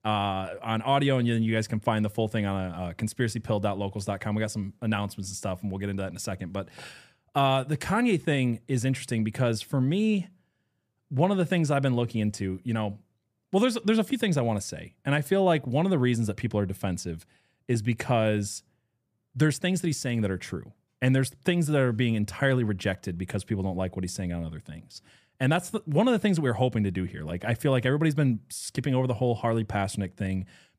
on audio and then you guys can find the full thing on uh, conspiracypill.locals.com. We got some announcements and stuff, and we'll get into that in a second. But uh the Kanye thing is interesting because for me, one of the things I've been looking into, you know. Well, there's, there's a few things I want to say, and I feel like one of the reasons that people are defensive is because there's things that he's saying that are true, and there's things that are being entirely rejected because people don't like what he's saying on other things, and that's the, one of the things that we're hoping to do here. Like I feel like everybody's been skipping over the whole Harley Pasternak thing.